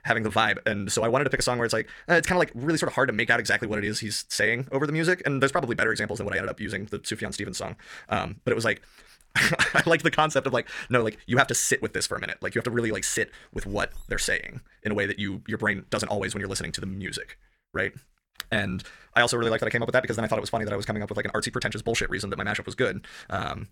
having the vibe and so i wanted to pick a song where it's like uh, it's kind of like really sort of hard to make out exactly what it is he's saying over the music and there's probably better examples than what i ended up using the sufjan stevens song um, but it was like I liked the concept of like, no, like, you have to sit with this for a minute. Like, you have to really, like, sit with what they're saying in a way that you, your brain doesn't always when you're listening to the music. Right? And I also really liked that I came up with that because then I thought it was funny that I was coming up with, like, an artsy, pretentious bullshit reason that my mashup was good. Um,